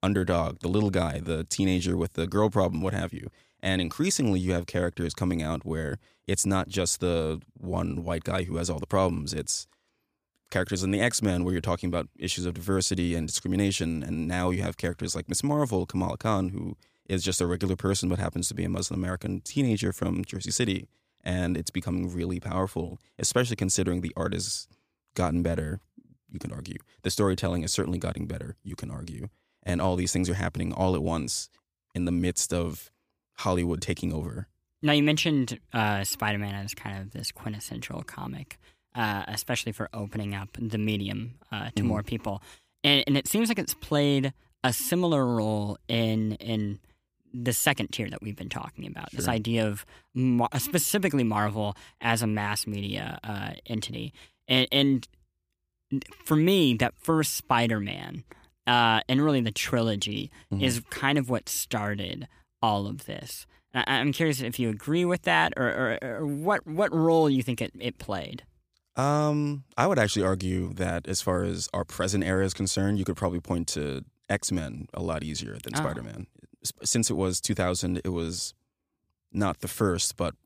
underdog, the little guy, the teenager with the girl problem, what have you. And increasingly, you have characters coming out where it's not just the one white guy who has all the problems. It's characters in the x-men where you're talking about issues of diversity and discrimination and now you have characters like miss marvel kamala khan who is just a regular person but happens to be a muslim american teenager from jersey city and it's becoming really powerful especially considering the art has gotten better you can argue the storytelling is certainly gotten better you can argue and all these things are happening all at once in the midst of hollywood taking over now you mentioned uh, spider-man as kind of this quintessential comic uh, especially for opening up the medium uh, to mm-hmm. more people. And, and it seems like it's played a similar role in, in the second tier that we've been talking about sure. this idea of mar- specifically Marvel as a mass media uh, entity. And, and for me, that first Spider Man uh, and really the trilogy mm-hmm. is kind of what started all of this. And I, I'm curious if you agree with that or, or, or what, what role you think it, it played. Um, i would actually argue that as far as our present era is concerned you could probably point to x-men a lot easier than uh. spider-man since it was 2000 it was not the first but